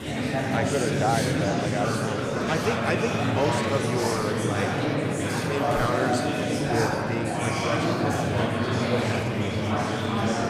I could have died, but like I don't know. I think I think most of your like encounters with being like brushing close to death would have to be in a car.